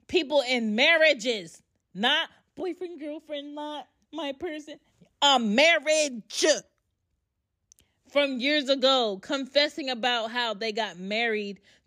people in marriages, not boyfriend, girlfriend, not my person. A marriage from years ago, confessing about how they got married